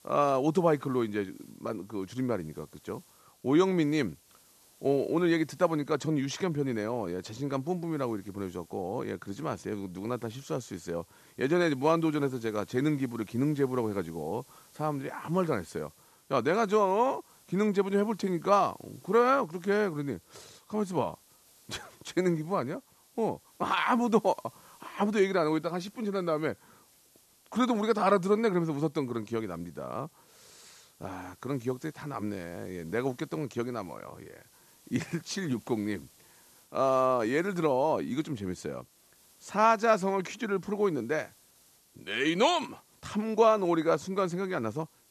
아, 오토바이클로 이제, 만 그, 줄임말이니까, 그죠? 오영민님, 오, 오늘 얘기 듣다 보니까 전 유식한 편이네요. 예, 자신감 뿜뿜이라고 이렇게 보내주셨고, 예, 그러지 마세요. 누, 누구나 다 실수할 수 있어요. 예전에 무한도전에서 제가 재능기부를 기능제부라고 해가지고, 사람들이 아무 말도 안 했어요. 야, 내가 저, 어? 기능제부좀 해볼 테니까, 그래, 그렇게. 그러니, 가만있어 봐. 재능기부 아니야? 어 아무도 아무도 얘기를 안 하고 있다가 한 10분 전난 다음에 그래도 우리가 다 알아들었네 그러면서 웃었던 그런 기억이 납니다 아 그런 기억들이 다 남네 예, 내가 웃겼던 건기억이 남아요 예. 1760님 어, 예를 들어 이것 좀 재밌어요 사자성을 퀴즈를 풀고 있는데 네 이놈 탐관오리가 순간 생각이 안 나서